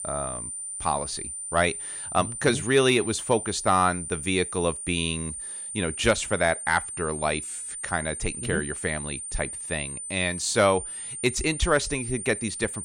um, policy, right? Because um, mm-hmm. really, it was focused on the vehicle of being, you know, just for that afterlife kind of taking mm-hmm. care of your family type thing. And so, it's interesting to get these